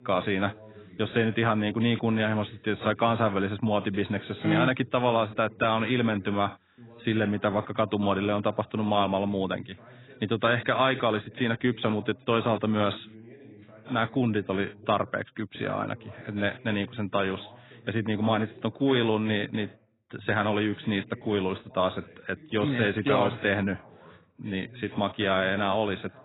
siinä, jos ei nyt ihan niin, niin kunnianhimoisesti jossain kansainvälisessä muotibisneksessä, mm-hmm. niin ainakin tavallaan sitä, että tämä on ilmentymä, Sille, mitä vaikka katumuodille on tapahtunut maailmalla muutenkin. Niin tota, ehkä aika oli sit siinä kypsä, mutta toisaalta myös nämä kundit oli tarpeeksi kypsiä ainakin. Että ne, ne niin kuin sen tajus. Ja sitten niin kuin mainitsit tuon kuilun, niin, niin sehän oli yksi niistä kuiluista taas, että et jos niin, se ei sitä joo. olisi tehnyt, niin sitten makia ei enää olisi. Että